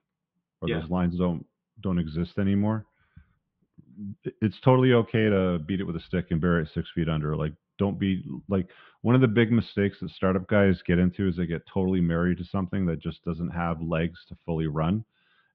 or yeah. those lines don't don't exist anymore it's totally okay to beat it with a stick and bury it six feet under like don't be like one of the big mistakes that startup guys get into is they get totally married to something that just doesn't have legs to fully run